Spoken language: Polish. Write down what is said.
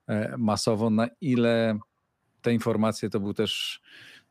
masowo. Na ile te informacje to był też